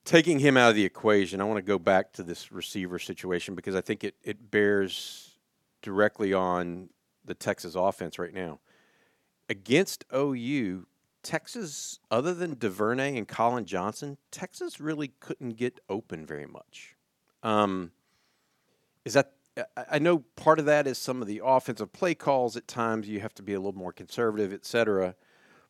taking him out of the equation, I want to go back to this receiver situation because I think it it bears directly on the Texas offense right now. Against OU. Texas, other than Duvernay and Colin Johnson, Texas really couldn't get open very much. Um, is that I know part of that is some of the offensive play calls. At times, you have to be a little more conservative, et cetera.